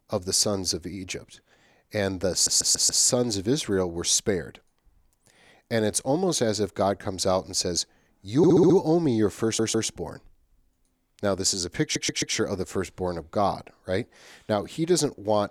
of the sons of egypt and the sons of israel were spared and it's almost as if god comes out and says you owe me your firstborn now this is a picture of the firstborn of god right now he doesn't